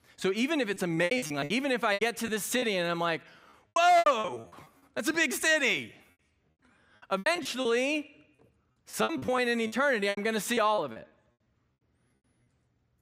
So even if it's amazing, like even if I get to this city and I'm like, whoa, that's a big city, eventually, some point in eternity, I'm going to see all of it.